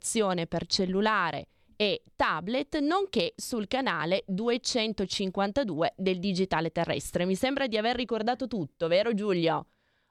per cellulare e Tablet nonché sul canale 252 del digitale terrestre. Mi sembra di aver ricordato tutto, vero Giulio?